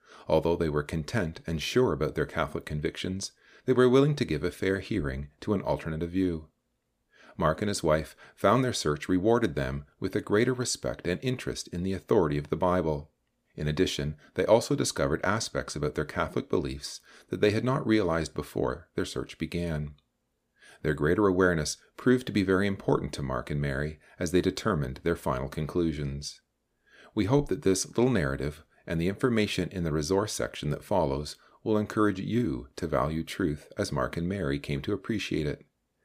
Although they were content and sure about their Catholic convictions, they were willing to give a fair hearing to an alternative view. Mark and his wife found their search rewarded them with a greater respect and interest in the authority of the Bible. In addition, they also discovered aspects about their Catholic beliefs that they had not realized before their search began. Their greater awareness proved to be very important to Mark and Mary as they determined their final conclusions. We hope that this little narrative and the information in the resource section that follows will encourage you to value truth as Mark and Mary came to appreciate it.